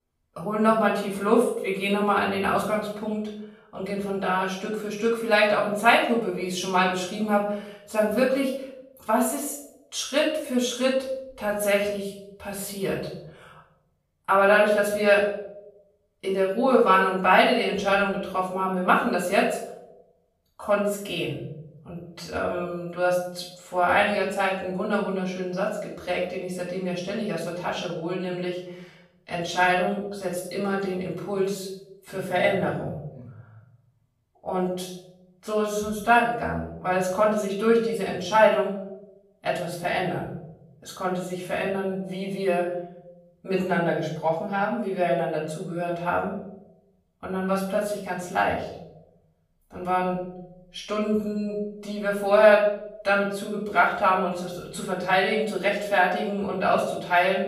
holen nochmal tief Luft, wir gehen nochmal an den Ausgangspunkt und gehen von da Stück für Stück, vielleicht auch in Zeitlupe, wie ich es schon mal beschrieben habe, sagen wirklich, was ist Schritt für Schritt tatsächlich passiert? Aber dadurch, dass wir in der Ruhe waren und beide die Entscheidung getroffen haben, wir machen das jetzt, konnt's gehen. Und ähm, du hast vor einiger Zeit einen wunderschönen Satz geprägt, den ich seitdem ja ständig aus der Tasche hole, nämlich Entscheidung setzt immer den Impuls für Veränderung. Und so ist es uns da gegangen, weil es konnte sich durch diese Entscheidung etwas verändern. Es konnte sich verändern, wie wir miteinander gesprochen haben, wie wir einander zugehört haben. Und dann war es plötzlich ganz leicht. Dann waren Stunden. Die wir vorher damit zugebracht haben, uns zu, zu verteidigen, zu rechtfertigen und auszuteilen,